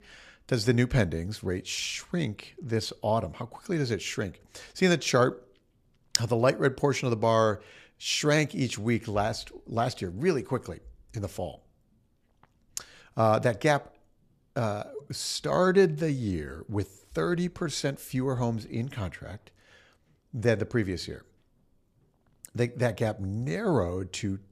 does the new pendings rate shrink this autumn? How quickly does it shrink? See in the chart, how the light red portion of the bar shrank each week last last year really quickly in the fall. Uh, that gap. Uh, started the year with 30 percent fewer homes in contract than the previous year. They, that gap narrowed to